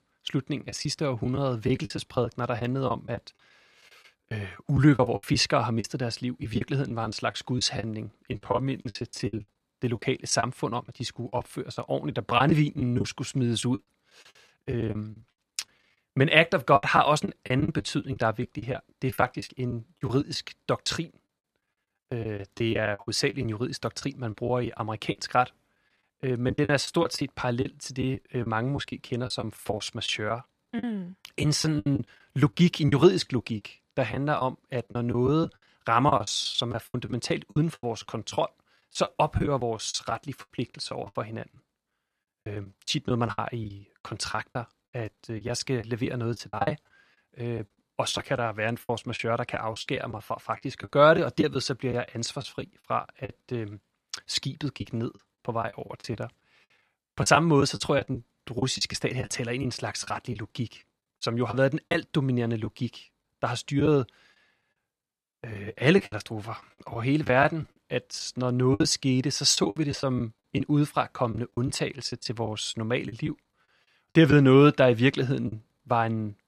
slutningen af sidste århundrede. vækkelsesprædikner, der handlede om, at øh, ulykker, hvor fiskere har mistet deres liv, i virkeligheden var en slags gudshandling. En påmindelse til. Det lokale samfund om, at de skulle opføre sig ordentligt, at brændevinen nu skulle smides ud. Øhm, men Act of God har også en anden betydning, der er vigtig her. Det er faktisk en juridisk doktrin. Øh, det er hovedsageligt en juridisk doktrin, man bruger i amerikansk ret. Øh, men den er stort set parallel til det, øh, mange måske kender som force majeure. Mm. En sådan logik, en juridisk logik, der handler om, at når noget rammer os, som er fundamentalt uden for vores kontrol, så ophører vores retlige forpligtelser over for hinanden. Øh, tit noget, man har i kontrakter, at øh, jeg skal levere noget til dig, øh, og så kan der være en force majeure, der kan afskære mig fra faktisk at gøre det, og derved så bliver jeg ansvarsfri fra, at øh, skibet gik ned på vej over til dig. På samme måde så tror jeg, at den russiske stat her tæller ind i en slags retlig logik, som jo har været den altdominerende logik, der har styret øh, alle katastrofer over hele verden at når noget skete, så så vi det som en udefrakommende undtagelse til vores normale liv. Det har noget, der i virkeligheden var en